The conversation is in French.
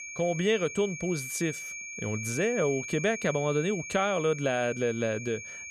combien retournent positifs? Et on le disait au Québec, à un moment donné, au cœur de la, de la, de,